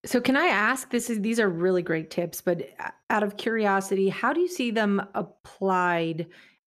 So, can I ask, This is, these are really great tips, but out of curiosity, how do you see them applied